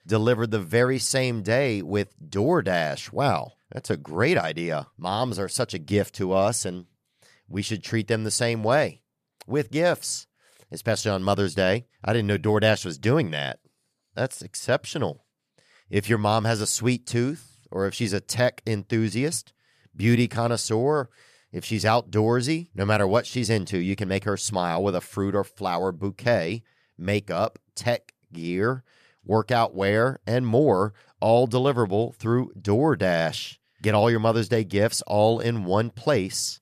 delivered the very same day with DoorDash. Wow, that's a great idea. Moms are such a gift to us, and we should treat them the same way with gifts, especially on Mother's Day. I didn't know DoorDash was doing that. That's exceptional. If your mom has a sweet tooth, or if she's a tech enthusiast, beauty connoisseur, if she's outdoorsy, no matter what she's into, you can make her smile with a fruit or flower bouquet, makeup, tech gear, workout wear, and more, all deliverable through DoorDash. Get all your Mother's Day gifts all in one place